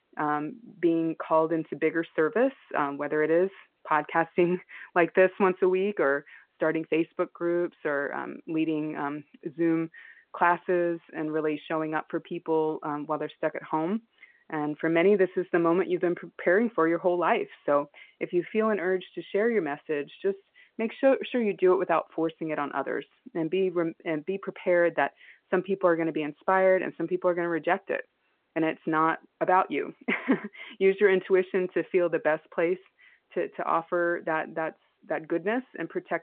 being called into bigger service, um, whether it is podcasting like this once a week or starting Facebook groups or um, leading um, Zoom. Classes and really showing up for people um, while they're stuck at home, and for many, this is the moment you've been preparing for your whole life. So, if you feel an urge to share your message, just make sure, sure you do it without forcing it on others, and be re- and be prepared that some people are going to be inspired and some people are going to reject it, and it's not about you. Use your intuition to feel the best place to to offer that that's that goodness and